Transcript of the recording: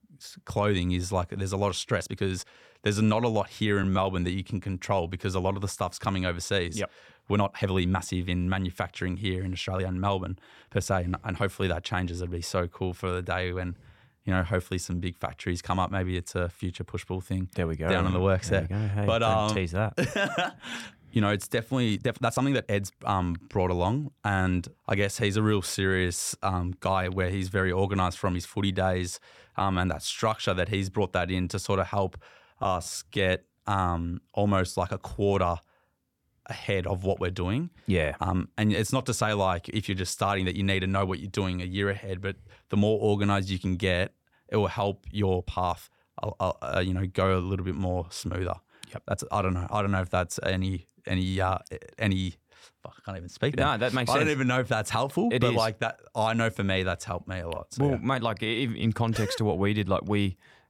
clothing is like there's a lot of stress because there's not a lot here in Melbourne that you can control because a lot of the stuff's coming overseas. Yep. we're not heavily massive in manufacturing here in Australia and Melbourne per se, and and hopefully that changes. It'd be so cool for the day when you know hopefully some big factories come up. Maybe it's a future push thing. There we go down yeah, in the works okay, there. Hey, but don't um, tease that. You know, it's definitely, def- that's something that Ed's um, brought along. And I guess he's a real serious um, guy where he's very organized from his footy days um, and that structure that he's brought that in to sort of help us get um, almost like a quarter ahead of what we're doing. Yeah. Um, and it's not to say like if you're just starting that you need to know what you're doing a year ahead, but the more organized you can get, it will help your path, uh, uh, you know, go a little bit more smoother. That's I don't know I don't know if that's any any uh, any fuck, I can't even speak no now. that makes sense I don't even know if that's helpful it but is. like that I know for me that's helped me a lot so well yeah. mate like in context to what we did like we